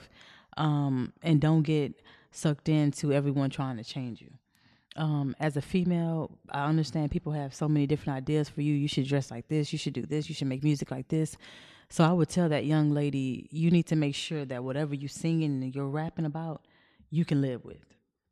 um, and don't get sucked into everyone trying to change you. Um, as a female, I understand people have so many different ideas for you. You should dress like this. You should do this. You should make music like this. So I would tell that young lady you need to make sure that whatever you're singing and you're rapping about, you can live with.